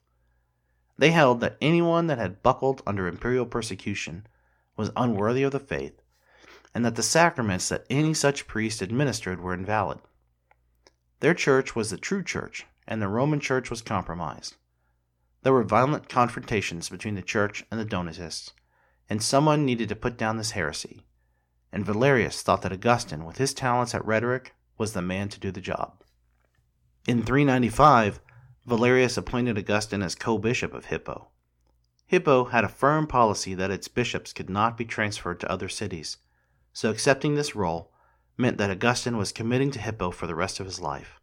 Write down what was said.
They held that anyone that had buckled under imperial persecution was unworthy of the faith and that the sacraments that any such priest administered were invalid. Their church was the true church and the Roman church was compromised. There were violent confrontations between the church and the donatists and someone needed to put down this heresy and valerius thought that augustine with his talents at rhetoric was the man to do the job in three ninety five valerius appointed augustine as co-bishop of hippo hippo had a firm policy that its bishops could not be transferred to other cities so accepting this role meant that augustine was committing to hippo for the rest of his life